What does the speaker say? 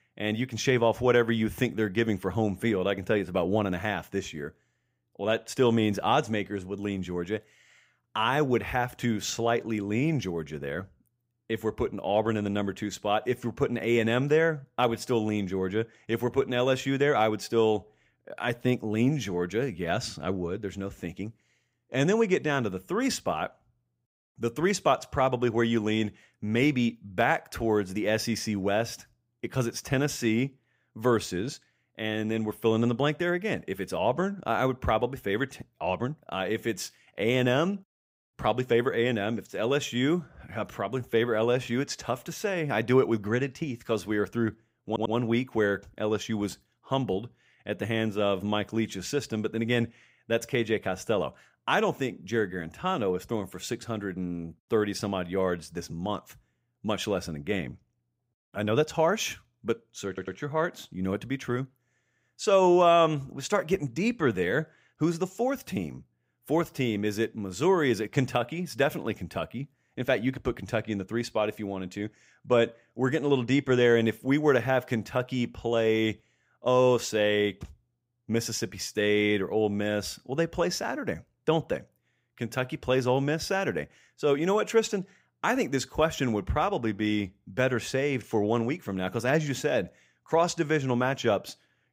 and you can shave off whatever you think they're giving for home field. I can tell you it's about one and a half this year. Well, that still means odds makers would lean Georgia. I would have to slightly lean Georgia there if we're putting Auburn in the number two spot. If we're putting A and M there, I would still lean Georgia. If we're putting LSU there, I would still I think lean Georgia, yes, I would. there's no thinking. And then we get down to the three spot the three spots probably where you lean maybe back towards the sec west because it's tennessee versus and then we're filling in the blank there again if it's auburn i would probably favor t- auburn uh, if it's a&m probably favor a&m if it's lsu i probably favor lsu it's tough to say i do it with gritted teeth because we are through one week where lsu was humbled at the hands of mike leach's system but then again that's kj costello I don't think Jerry Garantano is throwing for 630 some odd yards this month, much less in a game. I know that's harsh, but search your hearts. You know it to be true. So um, we start getting deeper there. Who's the fourth team? Fourth team, is it Missouri? Is it Kentucky? It's definitely Kentucky. In fact, you could put Kentucky in the three spot if you wanted to, but we're getting a little deeper there. And if we were to have Kentucky play, oh, say, Mississippi State or Ole Miss, well, they play Saturday. Don't they? Kentucky plays Ole Miss Saturday. So, you know what, Tristan? I think this question would probably be better saved for one week from now. Because, as you said, cross divisional matchups